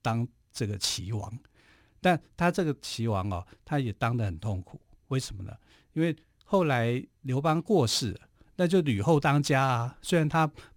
当这个齐王。但他这个齐王哦，他也当得很痛苦，为什么呢？因为后来刘邦过世了，那就吕后当家啊。虽然他